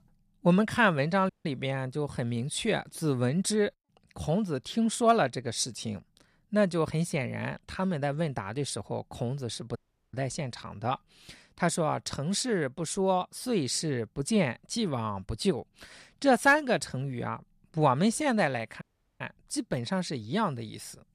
？我们看文章里边就很明确，子闻之，孔子听说了这个事情，那就很显然，他们在问答的时候，孔子是不在现场的。他说：“成事不说，遂事不见，既往不咎。”这三个成语啊。我们现在来看，基本上是一样的意思